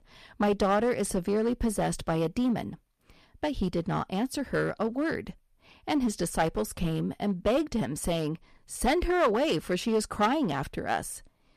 My daughter is severely possessed by a demon. But he did not answer her a word. And his disciples came and begged him, saying, Send her away, for she is crying after us.